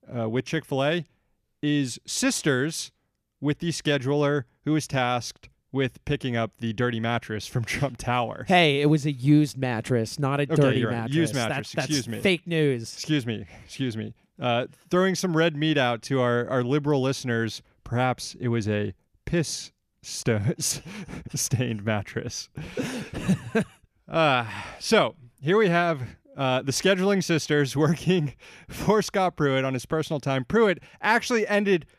with chick-fil-a is sisters with the scheduler who is tasked with picking up the dirty mattress from trump tower hey it was a used mattress not a okay, dirty you're right. mattress, used mattress. That's, That's excuse fake me. news excuse me excuse me uh, throwing some red meat out to our, our liberal listeners perhaps it was a piss st- stained mattress uh, so here we have uh, the scheduling sisters working for Scott Pruitt on his personal time. Pruitt actually ended